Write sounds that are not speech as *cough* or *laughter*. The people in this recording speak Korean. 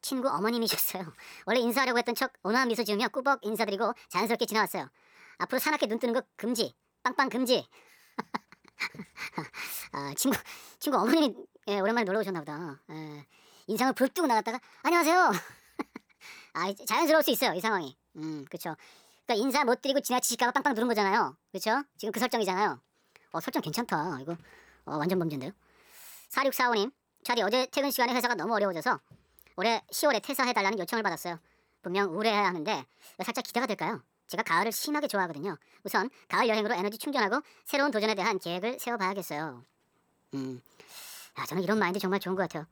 친구 어머님이셨어요. 원래 인사하려고 했던 척 온화한 미소 지으며 꾸벅 인사드리고 자연스럽게 지나왔어요. 앞으로 사납게 눈 뜨는 거 금지. 빵빵 금지. *laughs* 아, 친구 친구 어머님이 예, 오랜만에 놀러 오셨나 보다. 예, 인상을 불 뜨고 나갔다가, 안녕하세요! *laughs* 아, 자연스러울 수 있어요. 이 상황이. 음, 그렇죠. 그니까 인사 못 드리고 지나치실까봐 빵빵 누른 거잖아요. 그렇죠? 지금 그 설정이잖아요. 어, 설정 괜찮다. 이거. 어, 완전 범죄인데요. 4645님. 차디 어제 퇴근 시간에 회사가 너무 어려워져서. 올해 10월에 퇴사해달라는 요청을 받았어요. 분명 우울해해야 하는데 살짝 기대가 될까요? 제가 가을을 심하게 좋아하거든요. 우선 가을 여행으로 에너지 충전하고 새로운 도전에 대한 계획을 세워 봐야겠어요. 음, 야, 저는 이런 마인드 정말 좋은 것 같아요.